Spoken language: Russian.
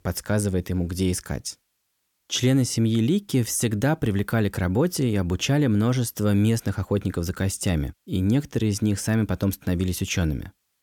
подсказывает ему, где искать. Члены семьи Лики всегда привлекали к работе и обучали множество местных охотников за костями, и некоторые из них сами потом становились учеными.